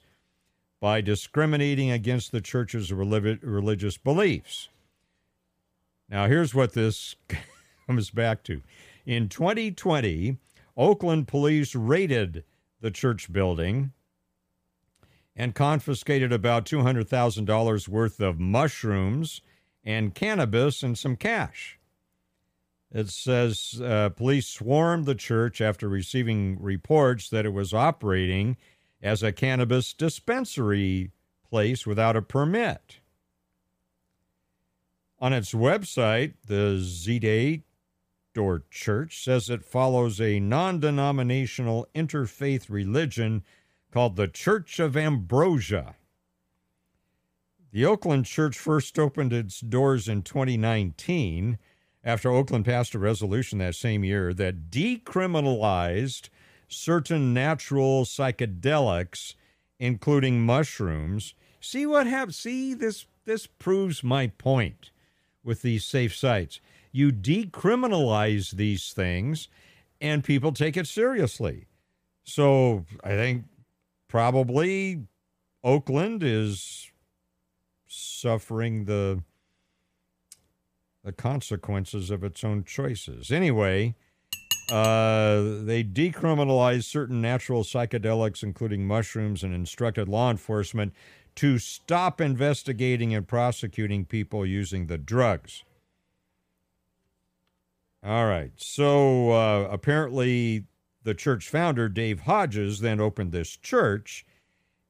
by discriminating against the church's religious beliefs. Now, here's what this comes back to. In 2020, Oakland police raided the church building and confiscated about $200,000 worth of mushrooms and cannabis and some cash it says uh, police swarmed the church after receiving reports that it was operating as a cannabis dispensary place without a permit. on its website the z day church says it follows a non-denominational interfaith religion called the church of ambrosia. The Oakland Church first opened its doors in 2019 after Oakland passed a resolution that same year that decriminalized certain natural psychedelics including mushrooms. See what have see this this proves my point with these safe sites. You decriminalize these things and people take it seriously. So I think probably Oakland is Suffering the, the consequences of its own choices. Anyway, uh, they decriminalized certain natural psychedelics, including mushrooms, and instructed law enforcement to stop investigating and prosecuting people using the drugs. All right, so uh, apparently the church founder, Dave Hodges, then opened this church